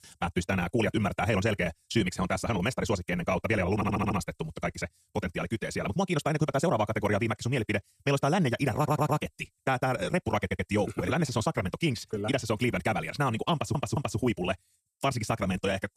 päättyisi tänään. Kuulijat ymmärtää, heillä on selkeä syy, miksi he on tässä. Hän on ollut mestari suosikki ennen kautta, vielä ei olla lunastettu, mutta kaikki se potentiaali kytee siellä. Mutta mua kiinnostaa ennen kuin hypätään seuraavaa kategoriaan, viimäkki sun mielipide. Meillä olisi tämä Lännen ja Idän raketti, Tämä tää reppurakettijoukku, eli lännessä se on Sacramento Kings, Kyllä. idässä se on Cleveland Cavaliers. Nämä on niinku ampassu huipulle, varsinkin Sacramento, ja ehkä